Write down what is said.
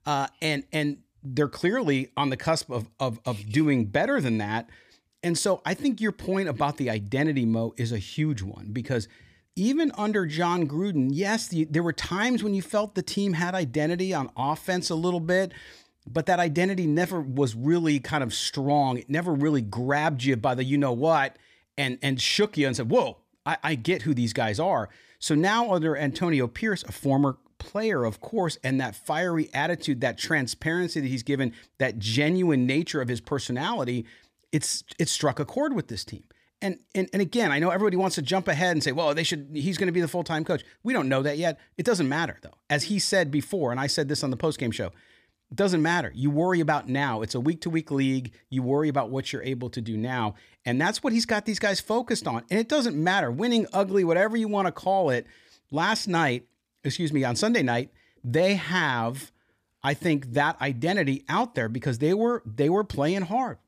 Uh, and, and they're clearly on the cusp of, of, of doing better than that. And so I think your point about the identity Mo is a huge one, because even under John Gruden, yes, the, there were times when you felt the team had identity on offense a little bit, but that identity never was really kind of strong. It never really grabbed you by the, you know what? And, and shook you and said, whoa, I get who these guys are. So now, under Antonio Pierce, a former player, of course, and that fiery attitude, that transparency that he's given, that genuine nature of his personality, it's it struck a chord with this team. and And, and again, I know everybody wants to jump ahead and say, well, they should he's going to be the full-time coach. We don't know that yet. It doesn't matter, though. As he said before, and I said this on the postgame show, doesn't matter you worry about now it's a week to week league you worry about what you're able to do now and that's what he's got these guys focused on and it doesn't matter winning ugly whatever you want to call it last night excuse me on sunday night they have i think that identity out there because they were they were playing hard